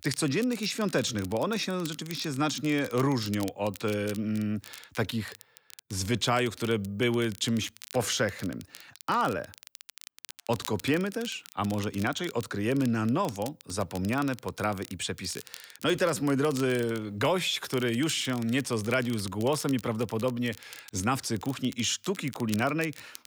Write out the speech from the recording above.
tych codziennych i świątecznych, bo one się rzeczywiście znacznie różnią od y, y, takich zwyczajów, które były czymś powszechnym. Ale Odkopiemy też, a może inaczej, odkryjemy na nowo zapomniane potrawy i przepisy. No i teraz, moi drodzy, gość, który już się nieco zdradził z głosem i prawdopodobnie znawcy kuchni i sztuki kulinarnej